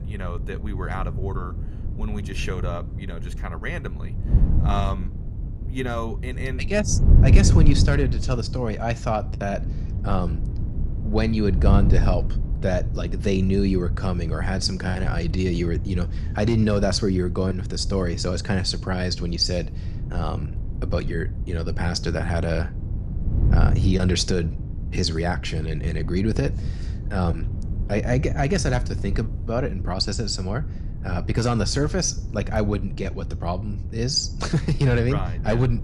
you know, that we were out of order when we just showed up, you know, just kind of randomly, um, you know, and, and I guess I guess when you started to tell the story, I thought that um, when you had gone to help that like they knew you were coming or had some kind of idea you were, you know, I didn't know that's where you were going with the story. So I was kind of surprised when you said um, about your, you know, the pastor that had a uh, he understood, his reaction and, and agreed with it um, I, I, I guess i'd have to think about it and process it some more uh, because on the surface like i wouldn't get what the problem is you know what i mean right, i yeah.